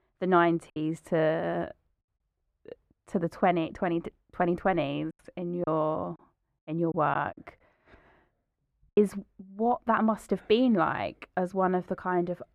the '90s to to the 20, 20, 2020s in your in your work is what that must have been like as one of the kind of